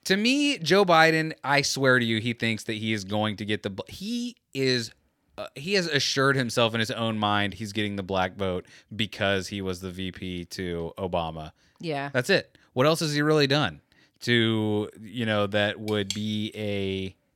To me, Joe Biden, I swear to you, he thinks that he is going to get the. He is. Uh, he has assured himself in his own mind he's getting the black vote because he was the vp to obama yeah that's it what else has he really done to you know that would be a